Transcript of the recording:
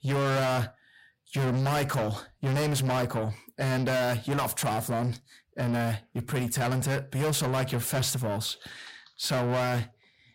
You're, uh, you're Michael, your name is Michael, and uh, you love triathlon. and uh, you're pretty talented, but you also like your festivals. So uh,